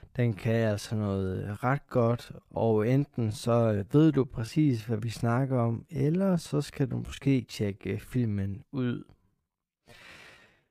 Den kan jeg altså noget ret godt. Og enten så uh, ved du præcis, hvad vi snakker om, eller så skal du måske tjekke filmen ud.